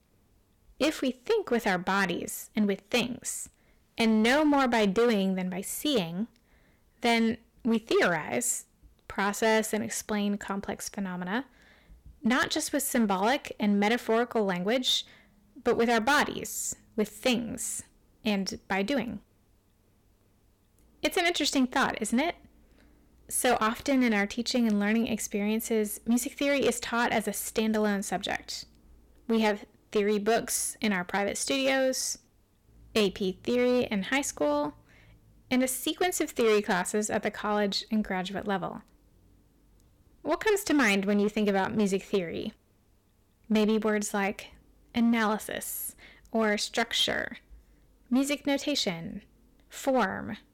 If we think with our bodies and with things, and know more by doing than by seeing, then we theorize, process, and explain complex phenomena. Not just with symbolic and metaphorical language, but with our bodies, with things, and by doing. It's an interesting thought, isn't it? So often in our teaching and learning experiences, music theory is taught as a standalone subject. We have theory books in our private studios, AP theory in high school, and a sequence of theory classes at the college and graduate level. What comes to mind when you think about music theory? Maybe words like analysis or structure, music notation, form,